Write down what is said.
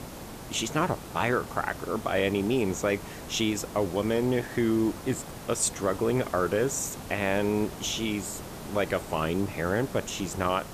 She's not a firecracker by any means. Like, she's a woman who is a struggling artist and she's like a fine parent, but she's not